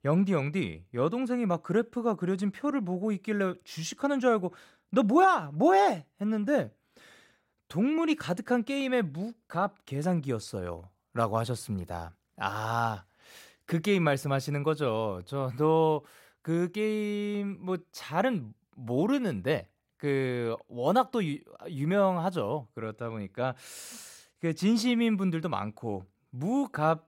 영디 영디 여동생이 막 그래프가 그려진 표를 보고 있길래 주식하는 줄 알고 너 뭐야 뭐해? 했는데 동물이 가득한 게임의 무갑 계산기였어요. 라고 하셨습니다. 아그 게임 말씀하시는 거죠? 저도그 게임 뭐 잘은 모르는데 그 워낙 또 유명하죠. 그렇다 보니까 그 진심인 분들도 많고 무갑